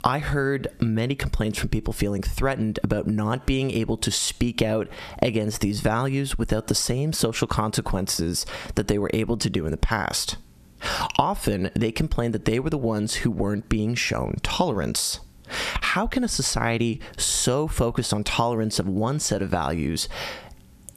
I heard many complaints from people feeling threatened about not being able to speak out against these values without the same social consequences that they were able to do in the past. Often they complained that they were the ones who weren't being shown tolerance. How can a society so focused on tolerance of one set of values